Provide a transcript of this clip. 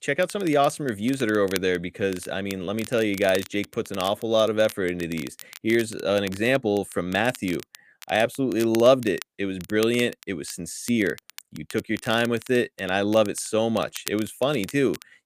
Check out some of the awesome reviews that are over there because, I mean, let me tell you guys, Jake puts an awful lot of effort into these. Here's an example from Matthew. I absolutely loved it. It was brilliant. It was sincere. You took your time with it, and I love it so much. It was funny, too.